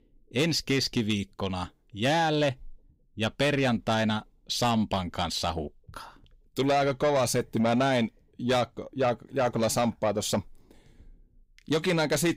ensi keskiviikkona jäälle ja perjantaina Sampan kanssa hukkaa. Tulee aika kova setti. Mä näin Jaak- Jaakolla Sampaa tuossa jokin aika